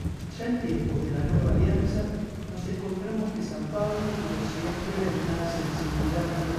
Ya en tiempos de la nueva alianza, nos encontramos que San Pablo tuvo siempre una sensibilidad muy